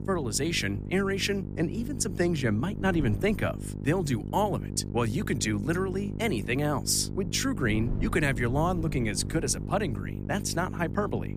fertilization, aeration, and even some things you might not even think of. They'll do all of it, while well, you can do literally anything else. With True Green, you can have your lawn looking as good as a putting green. That's not hyperbole.